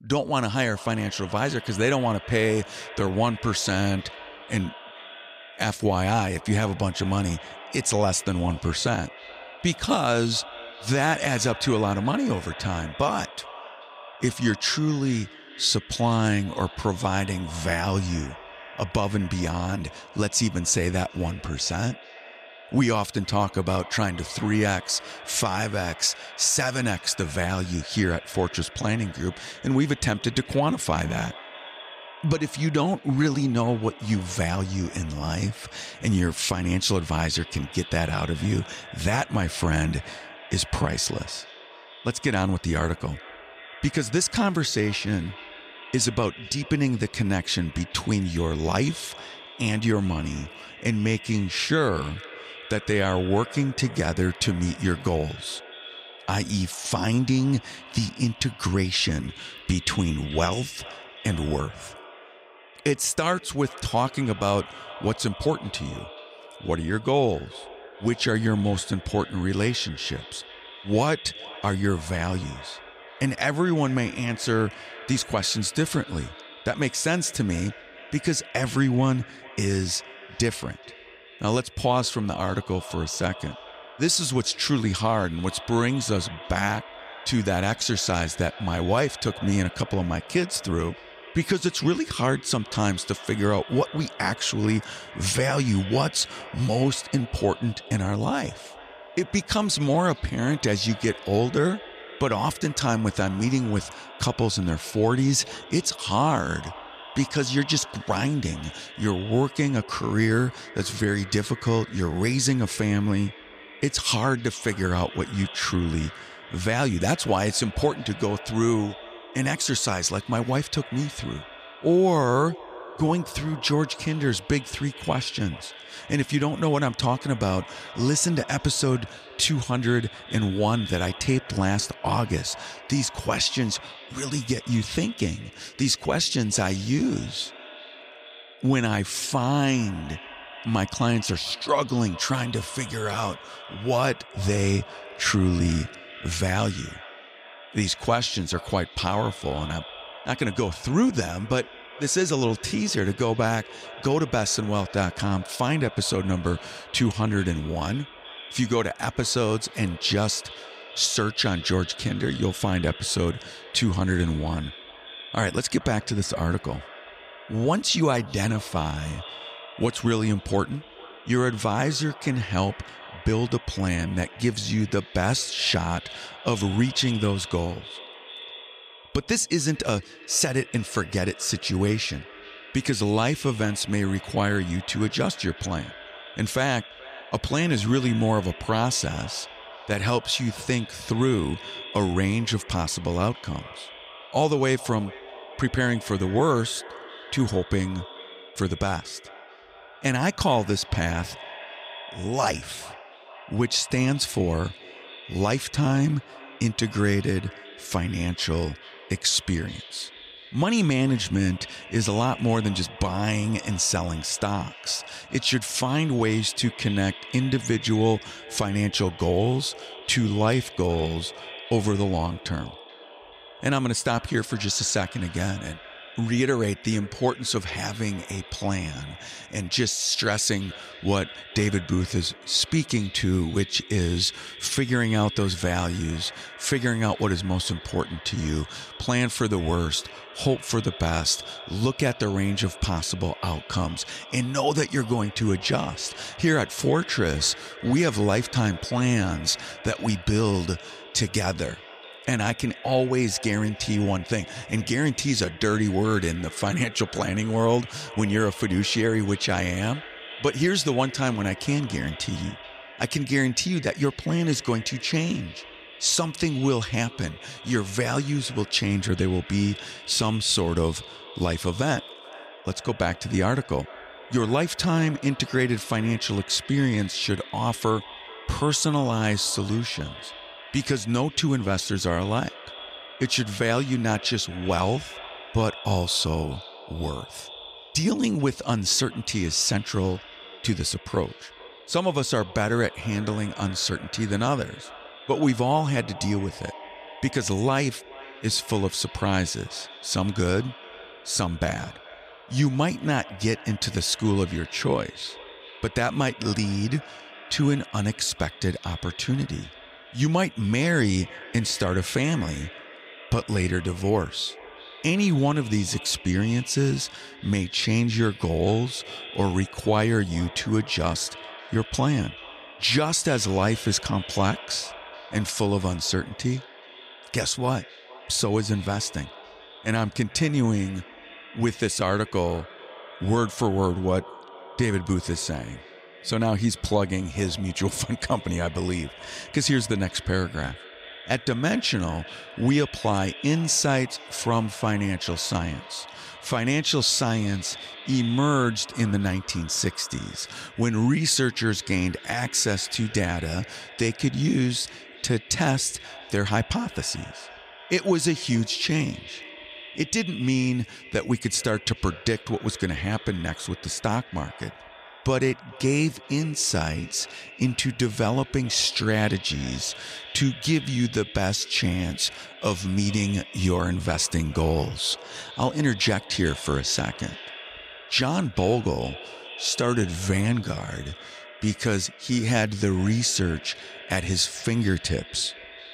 don't want to hire a financial advisor cuz they don't want to pay their 1% and FYI, if you have a bunch of money, it's less than 1% because that adds up to a lot of money over time, but if you're truly supplying or providing value, Above and beyond, let's even say that 1%. We often talk about trying to 3x, 5x, 7x the value here at Fortress Planning Group, and we've attempted to quantify that. But if you don't really know what you value in life and your financial advisor can get that out of you, that my friend is priceless. Let's get on with the article because this conversation is about deepening the connection between your life and your money and making sure that they are working together to meet your goals, i.e., finding the integration between wealth and worth. It starts with talking about what's important to you. What are your goals? Which are your most important relationships? What are your values? And everyone may answer, these questions differently. That makes sense to me because everyone is different. Now, let's pause from the article for a second. This is what's truly hard and what brings us back to that exercise that my wife took me and a couple of my kids through because it's really hard sometimes to figure out what we actually value, what's most important in our life. It becomes more apparent as you get older. But oftentimes, with I'm meeting with couples in their 40s, it's hard because you're just grinding. You're working a career that's very difficult. You're raising a family. It's hard to figure out what you truly value. That's why it's important to go through an exercise like my wife took me through. Or, Going through George Kinder's big three questions. And if you don't know what I'm talking about, listen to episode 201 that I taped last August. These questions really get you thinking. These questions I use when I find my clients are struggling trying to figure out what they truly value. These questions are quite powerful, and I'm not going to go through them, but this is a little teaser to go back, go to bestinwealth.com, find episode number 201. If you go to episodes and just search on George Kinder, you'll find episode 201. All right, let's get back to this article. Once you identify what's really important, your advisor can help build a plan that gives you the best shot of reaching those goals. But this isn't a set it and forget it situation because life events may require you to adjust your plan. In fact, a plan is really more of a process that helps you think through a range of possible outcomes, all the way from preparing for the worst to hoping for the best. And I call this path LIFE, which stands for Lifetime Integrated Financial. Experience. Money management is a lot more than just buying and selling stocks. It should find ways to connect individual financial goals to life goals over the long term. And I'm going to stop here for just a second again and Reiterate the importance of having a plan and just stressing what David Booth is speaking to, which is figuring out those values, figuring out what is most important to you. Plan for the worst, hope for the best, look at the range of possible outcomes and know that you're going to adjust. Here at Fortress, we have lifetime plans that we build together and i can always guarantee one thing and guarantee is a dirty word in the financial planning world when you're a fiduciary which i am but here's the one time when i can guarantee you i can guarantee you that your plan is going to change something will happen your values will change or there will be some sort of life event let's go back to the article your lifetime integrated financial experience should offer personalized solutions. Because no two investors are alike. It should value not just wealth, but also worth. Dealing with uncertainty is central to this approach. Some of us are better at handling uncertainty than others, but we've all had to deal with it because life is full of surprises, some good, some bad. You might not get into the school of your choice, but that might lead to an unexpected opportunity. You might marry and start a family, but later divorce. Any one of these experiences may change your goals or require you to adjust your plan. Just as life is complex and full of uncertainty, guess what? So is investing. And I'm continuing with this article, word for word, what David Booth is saying. So now he's plugging his mutual fund company, I believe, because here's the next paragraph. At Dimensional, we apply insights from financial science. Financial science emerged in the 1960s when researchers gained access to data they could use to test their hypotheses. It was a huge change. It didn't mean that we could start to predict what was going to happen next with the stock market. But it gave insights into developing strategies to give you the best chance of meeting your investing goals. I'll interject here for a second. John Bogle started Vanguard because he had the research at his fingertips